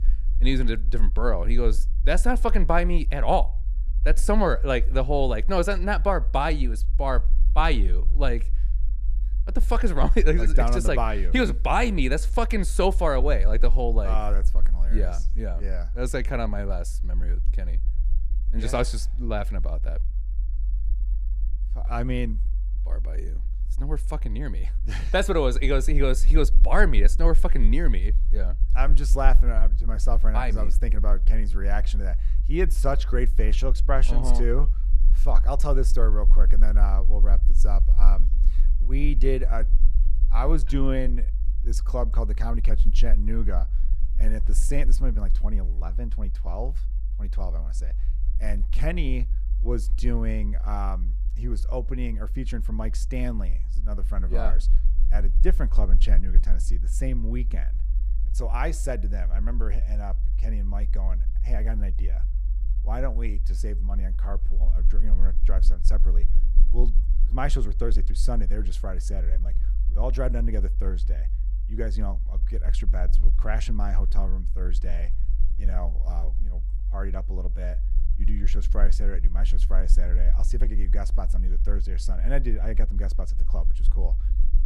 and he's in a different borough he goes that's not fucking by me at all that's somewhere like the whole like no it's not bar by you is bar by you. Like what the fuck is wrong like, like with like, you? He goes, by me. That's fucking so far away. Like the whole like Oh, that's fucking hilarious. Yeah. Yeah. Yeah. That was like kind of my last memory with Kenny. And yeah. just I was just laughing about that. I mean Bar bayou. It's nowhere fucking near me. That's what it was. He goes, he goes, he goes, bar me. It's nowhere fucking near me. Yeah. I'm just laughing to myself right now because I was thinking about Kenny's reaction to that. He had such great facial expressions uh-huh. too. Fuck, I'll tell this story real quick and then uh, we'll wrap this up. Um, we did a, I was doing this club called the Comedy Catch in Chattanooga. And at the same this might have been like 2011, 2012, 2012, I want to say. And Kenny was doing, um, he was opening or featuring for Mike Stanley, who's another friend of yeah. ours, at a different club in Chattanooga, Tennessee, the same weekend. And so I said to them, I remember hitting up Kenny and Mike going, Hey, I got an idea. Why don't we to save money on carpool or, you know we're gonna to drive down separately? We'll cause my shows were Thursday through Sunday. They were just Friday, Saturday. I'm like, we all drive down together Thursday. You guys, you know, I'll get extra beds. We'll crash in my hotel room Thursday, you know, uh, you know, partied up a little bit. You do your shows Friday, Saturday, I do my shows Friday, Saturday. I'll see if I can get you guest spots on either Thursday or Sunday. And I did, I got them guest spots at the club, which was cool.